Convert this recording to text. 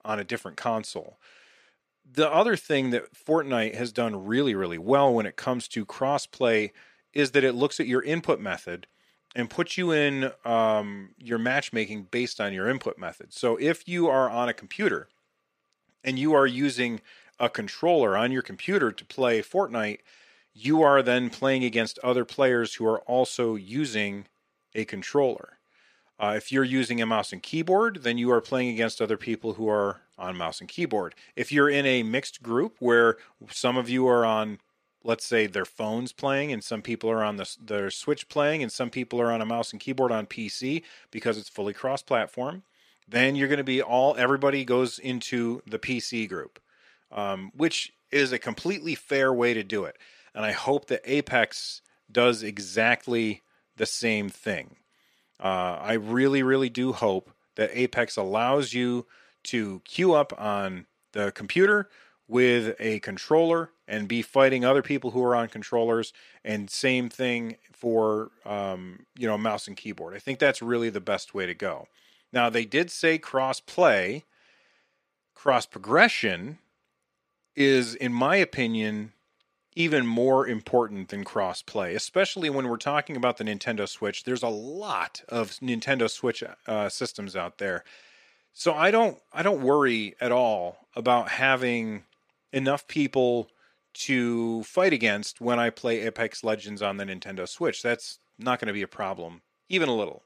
on a different console the other thing that fortnite has done really really well when it comes to crossplay is that it looks at your input method and puts you in um, your matchmaking based on your input method. So if you are on a computer and you are using a controller on your computer to play Fortnite, you are then playing against other players who are also using a controller. Uh, if you're using a mouse and keyboard, then you are playing against other people who are on mouse and keyboard. If you're in a mixed group where some of you are on, Let's say their phone's playing, and some people are on the their switch playing, and some people are on a mouse and keyboard on PC because it's fully cross-platform. Then you're going to be all everybody goes into the PC group, um, which is a completely fair way to do it. And I hope that Apex does exactly the same thing. Uh, I really, really do hope that Apex allows you to queue up on the computer with a controller and be fighting other people who are on controllers and same thing for um, you know mouse and keyboard i think that's really the best way to go now they did say cross play cross progression is in my opinion even more important than cross play especially when we're talking about the nintendo switch there's a lot of nintendo switch uh, systems out there so i don't i don't worry at all about having Enough people to fight against when I play Apex Legends on the Nintendo Switch. That's not going to be a problem, even a little,